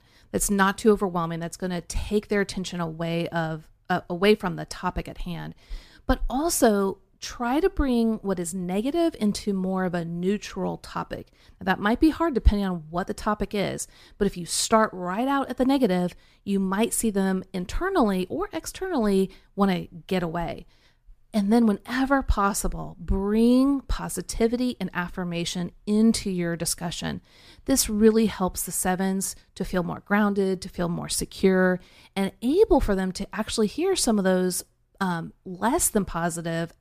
that's not too overwhelming, that's going to take their attention away of uh, away from the topic at hand, but also Try to bring what is negative into more of a neutral topic. Now, that might be hard depending on what the topic is, but if you start right out at the negative, you might see them internally or externally want to get away. And then, whenever possible, bring positivity and affirmation into your discussion. This really helps the sevens to feel more grounded, to feel more secure, and able for them to actually hear some of those. Um, less than positive